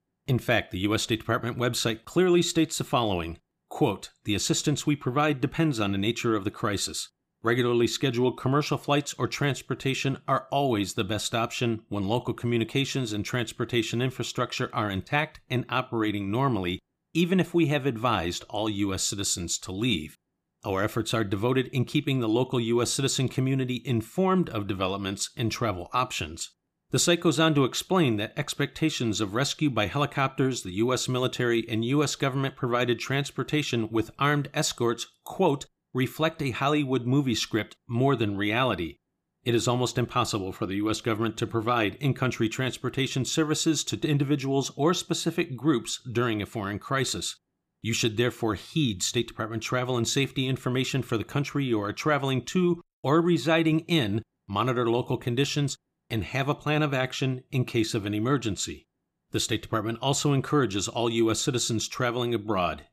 In fact, the U.S. State Department website clearly states the following Quote, The assistance we provide depends on the nature of the crisis. Regularly scheduled commercial flights or transportation are always the best option when local communications and transportation infrastructure are intact and operating normally, even if we have advised all U.S. citizens to leave. Our efforts are devoted in keeping the local U.S. citizen community informed of developments and travel options. The site goes on to explain that expectations of rescue by helicopters, the U.S. military, and U.S. government provided transportation with armed escorts, quote, reflect a Hollywood movie script more than reality. It is almost impossible for the U.S. government to provide in country transportation services to individuals or specific groups during a foreign crisis. You should therefore heed State Department travel and safety information for the country you are traveling to or residing in, monitor local conditions, and have a plan of action in case of an emergency. The State Department also encourages all U.S. citizens traveling abroad,